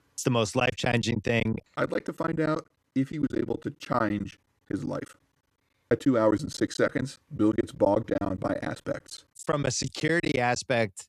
the most life-changing thing i'd like to find out if he was able to change his life at 2 hours and 6 seconds bill gets bogged down by aspects from a security aspect